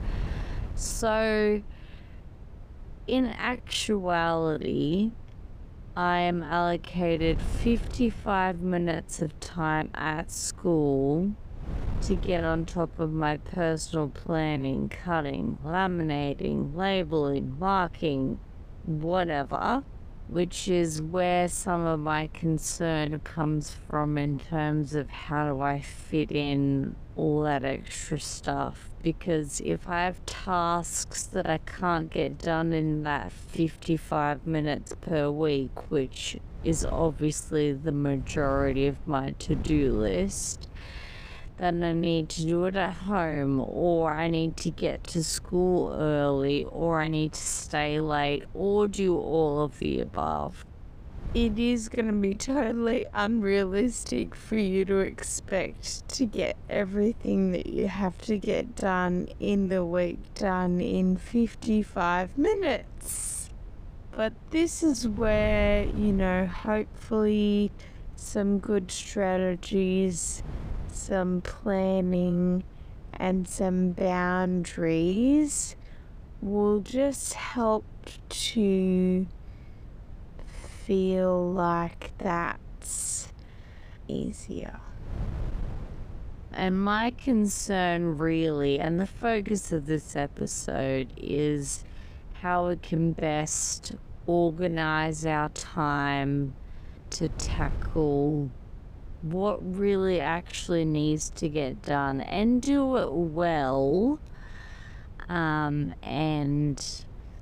so in actuality, i am allocated 55 minutes of time at school. To get on top of my personal planning, cutting, laminating, labelling, marking, whatever, which is where some of my concern comes from in terms of how do I fit in all that extra stuff. Because if I have tasks that I can't get done in that 55 minutes per week, which is obviously the majority of my to do list, then I need to do it at home, or I need to get to school early, or I need to stay late, or do all of the above. It is going to be totally unrealistic for you to expect to get everything that you have to get done in the week done in 55 minutes but this is where you know hopefully some good strategies some planning and some boundaries will just help to feel like that's easier and my concern really and the focus of this episode is how we can best organize our time to tackle what really actually needs to get done and do it well um and